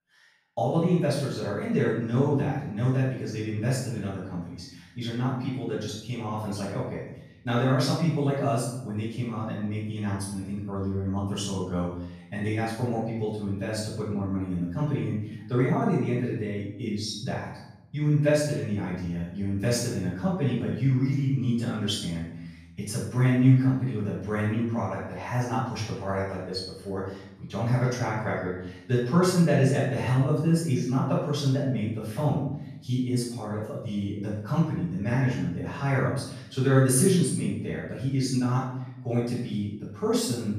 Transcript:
all of the investors that are in there know that, know that because they've invested in other companies. These are not people that just came off and it's like, okay. Now, there are some people like us when they came out and made the announcement, I think earlier in a month or so ago, and they asked for more people to invest to put more money in the company. And the reality at the end of the day is that you invested in the idea, you invested in a company, but you really need to understand it's a brand new company with a brand new product that has not pushed a product like this before. We don't have a track record. The person that is at the helm of this is not the person that made the phone. He is part of the the company, the management, the higher-ups. So there are decisions made there, but he is not going to be the person